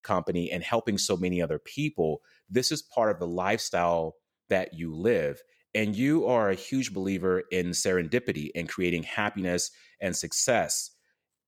company and helping so many other people this is part of the lifestyle that you live and you are a huge believer in serendipity and creating happiness and success